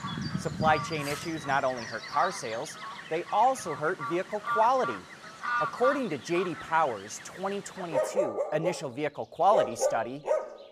Supply chain issues not only hurt car sales, they also hurt vehicle quality. According to JD Powers' 2022 Initial Vehicle Quality Study,